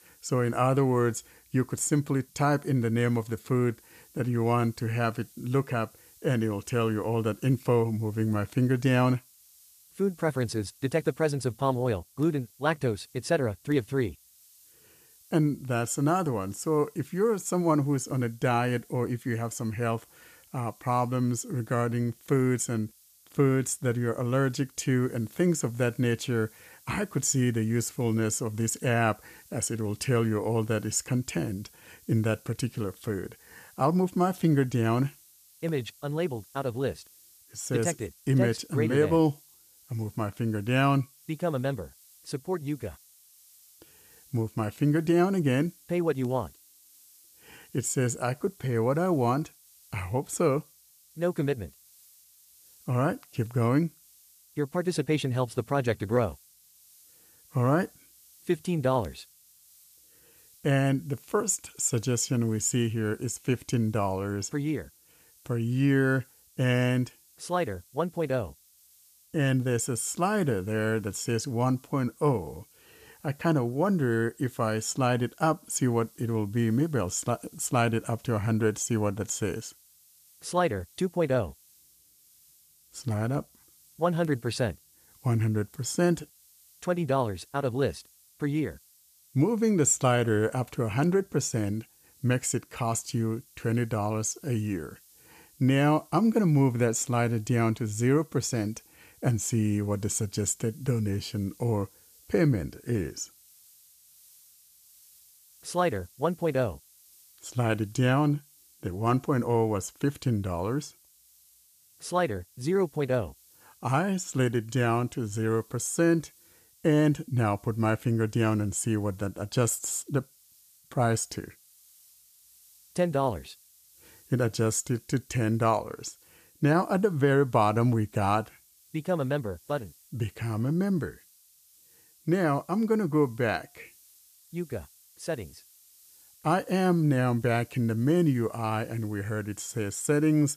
So, in other words, you could simply type in the name of the food that you want to have it look up and it will tell you all that info moving my finger down. Food preferences, detect the presence of palm oil, gluten, lactose, etc. 3 of 3. And that's another one. So, if you're someone who's on a diet or if you have some health uh, problems regarding foods and Foods that you are allergic to and things of that nature. I could see the usefulness of this app, as it will tell you all that is contained in that particular food. I'll move my finger down. Image unlabeled out of list. It says Detected. image unlabeled. I move my finger down. Become a member. Support Yuka. Move my finger down again. Pay what you want. It says I could pay what I want. I hope so. No commitment. All right, keep going. Your participation helps the project to grow. All right. $15. And the first suggestion we see here is $15 per year. Per year and slider 1.0. And there's a slider there that says 1.0. I kind of wonder if I slide it up, see what it will be. Maybe I'll sli- slide it up to 100, see what that says. Slider 2.0. Slide up. 100%. 100%. $20 out of list per year. Moving the slider up to 100% makes it cost you $20 a year. Now I'm going to move that slider down to 0% and see what the suggested donation or payment is. Slider 1.0. Slide it down. The 1.0 was $15. Slider 0.0. I slid it down to 0% and now put my finger down and see what that adjusts the price to. $10. It adjusted to $10. Now at the very bottom we got Become a member button. Become a member. Now I'm going to go back. Yuka Settings. I am now back in the menu. I and we heard it says settings,